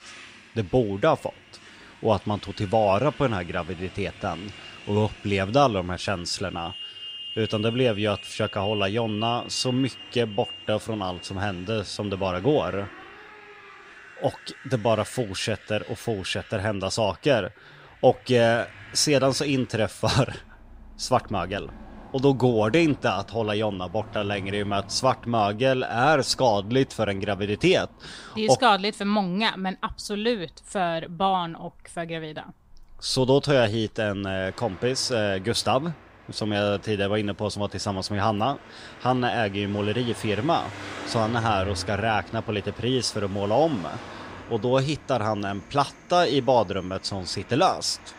det borde ha fått. Och att man tog tillvara på den här graviditeten och upplevde alla de här känslorna. Utan det blev ju att försöka hålla Jonna så mycket borta från allt som hände som det bara går. Och det bara fortsätter och fortsätter hända saker. Och eh, sedan så inträffar svartmögel. Och då går det inte att hålla Jonna borta längre i och med att svart mögel är skadligt för en graviditet. Det är ju och... skadligt för många men absolut för barn och för gravida. Så då tar jag hit en kompis, Gustav, som jag tidigare var inne på som var tillsammans med Hanna. Han äger ju en målerifirma så han är här och ska räkna på lite pris för att måla om. Och då hittar han en platta i badrummet som sitter löst.